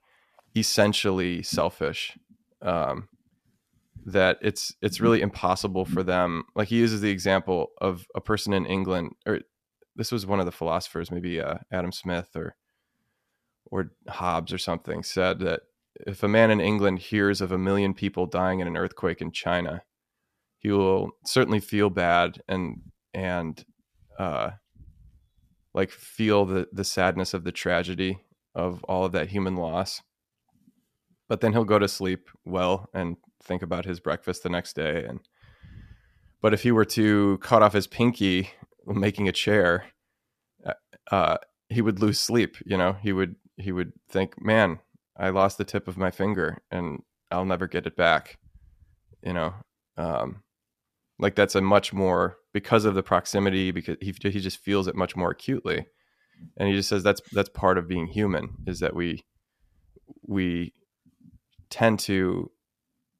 essentially selfish. Um that it's it's really impossible for them. Like he uses the example of a person in England, or this was one of the philosophers, maybe uh, Adam Smith or or Hobbes or something, said that if a man in England hears of a million people dying in an earthquake in China, he will certainly feel bad and and uh, like feel the the sadness of the tragedy of all of that human loss. But then he'll go to sleep well and. Think about his breakfast the next day, and but if he were to cut off his pinky when making a chair, uh, he would lose sleep. You know, he would he would think, "Man, I lost the tip of my finger, and I'll never get it back." You know, um, like that's a much more because of the proximity because he he just feels it much more acutely, and he just says that's that's part of being human is that we we tend to